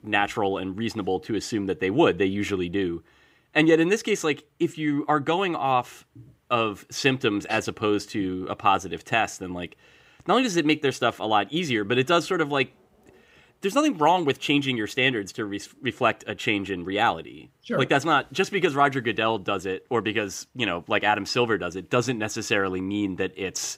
natural and reasonable to assume that they would they usually do, and yet in this case like if you are going off of symptoms as opposed to a positive test then like not only does it make their stuff a lot easier but it does sort of like there's nothing wrong with changing your standards to re- reflect a change in reality. Sure. Like that's not just because Roger Goodell does it or because you know like Adam Silver does it doesn't necessarily mean that it's